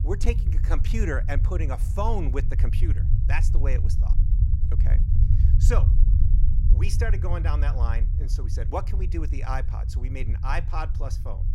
We're taking a computer and putting a phone with the computer. That's the way it was thought. Okay. So we started going down that line and so we said what can we do with the iPod so we made an iPod plus phone